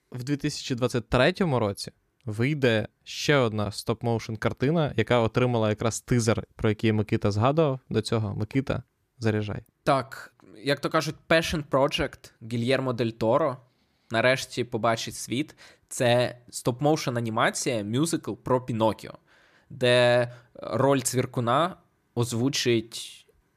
в 2023 році вийде ще одна стоп моушн картина, яка отримала якраз тизер, про який Микита згадував До цього Микита, заряджай. Так, як то кажуть, Passion Project Гільєрмо Дель Торо. Нарешті побачить світ, це стоп-мошен анімація, мюзикл про Пінокіо, де роль Цвіркуна